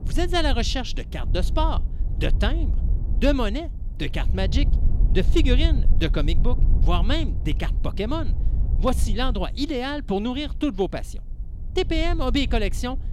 Vous êtes à la recherche de cartes de sport, de timbres, de monnaies, de cartes magiques. De figurines, de comic books, voire même des cartes Pokémon, voici l'endroit idéal pour nourrir toutes vos passions. T.P.M. Hobby Collection,